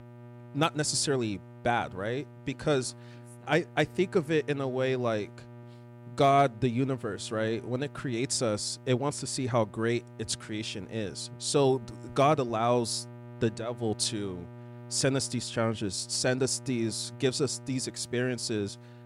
Not necessarily bad, right? Because no, I, I think of it in a way like God, the universe, right? When it creates us, it wants to see how great its creation is. So God allows the devil to send us these challenges, send us these, gives us these experiences